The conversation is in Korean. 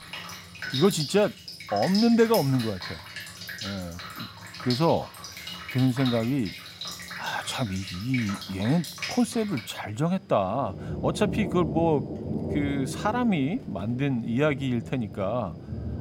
이거 진짜 없는 데가 없는 것 같아요. 에, 이, 그래서, 드는 생각이, 아, 참, 이, 얘는 콘셉트를 잘 정했다. 어차피 그걸 뭐, 그, 사람이 만든 이야기일 테니까,